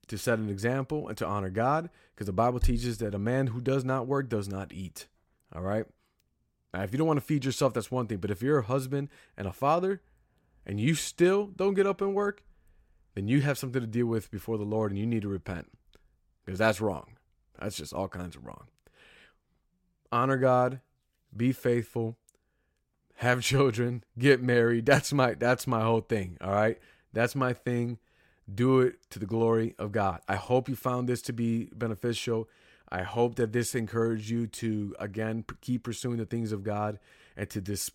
to set an example and to honor God, because the Bible teaches that a man who does not work does not eat, all right now if you don't want to feed yourself, that's one thing, but if you're a husband and a father and you still don't get up and work, then you have something to deal with before the Lord, and you need to repent because that's wrong. that's just all kinds of wrong. Honor God, be faithful, have children, get married that's my that's my whole thing, all right that's my thing. Do it to the glory of God. I hope you found this to be beneficial. I hope that this encouraged you to again keep pursuing the things of God and to